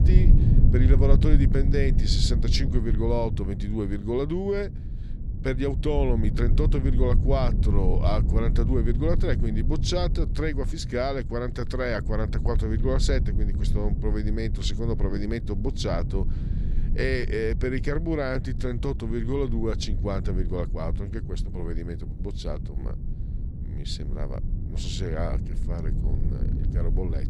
per i lavoratori dipendenti 65,8 22,2. Per gli autonomi, 38,4 a 42,3, quindi bocciato. Tregua fiscale, 43 a 44,7. Quindi questo è provvedimento, un secondo provvedimento bocciato. E per i carburanti, 38,2 a 50,4. Anche questo provvedimento bocciato, ma mi sembrava, non so se ha a che fare con il caro